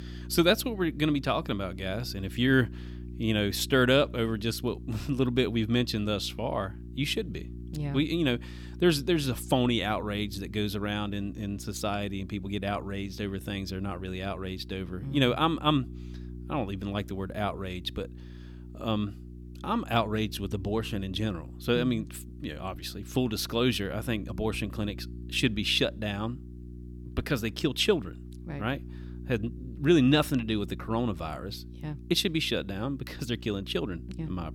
So that's what we're going to be talking about, guys. And if you're, you know, stirred up over just what little bit we've mentioned thus far, you should be. Yeah, we, you know, there's there's a phony outrage that goes around in in society, and people get outraged over things they're not really outraged over. Mm-hmm. You know, I'm I'm I don't even like the word outrage, but um. I'm outraged with abortion in general. So, yeah. I mean, f- yeah, obviously, full disclosure, I think abortion clinics should be shut down because they kill children. Right. right. Had really nothing to do with the coronavirus. Yeah. It should be shut down because they're killing children, yeah. in my,